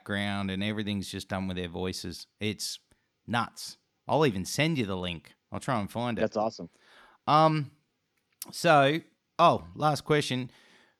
and everything's just done with their voices. It's nuts. I'll even send you the link. I'll try and find it. That's awesome. Um so oh, last question.